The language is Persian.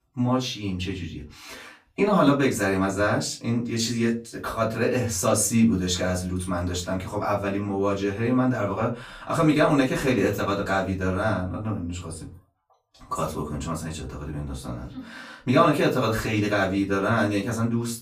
ما چیم چه جوریه اینو حالا بگذریم ازش این یه چیز یه خاطره احساسی بودش که از لوتمان داشتم که خب اولین مواجهه من در واقع آخه میگن اونا که خیلی اعتقاد قوی دارن خواستیم کات بکن چون مثلا هیچ اعتقادی به این میگم که اعتقاد خیلی قوی دارن یعنی که اصلا دوست